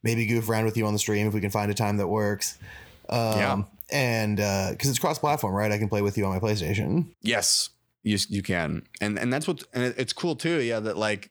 Maybe goof around with you on the stream if we can find a time that works. Um, yeah, and because uh, it's cross platform, right? I can play with you on my PlayStation. Yes, you, you can. And and that's whats and it's cool too. yeah, that like